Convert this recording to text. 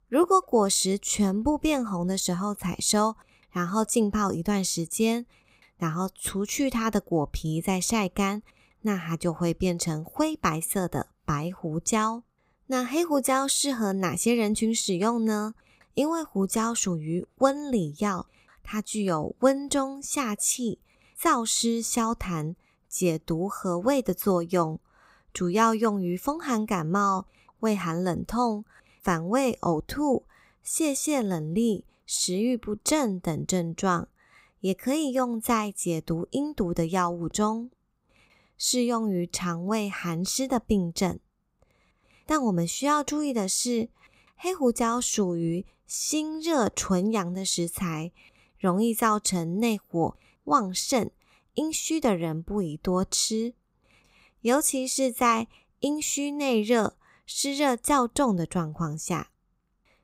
如果果实全部变红的时候采收，然后浸泡一段时间，然后除去它的果皮再晒干，那它就会变成灰白色的白胡椒。那黑胡椒适合哪些人群使用呢？因为胡椒属于温里药。它具有温中下气、燥湿消痰、解毒和胃的作用，主要用于风寒感冒、胃寒冷痛、反胃呕吐、泄泻冷痢、食欲不振等症状，也可以用在解毒阴毒的药物中，适用于肠胃寒湿的病症。但我们需要注意的是，黑胡椒属于辛热纯阳的食材。容易造成内火旺盛，阴虚的人不宜多吃，尤其是在阴虚内热、湿热较重的状况下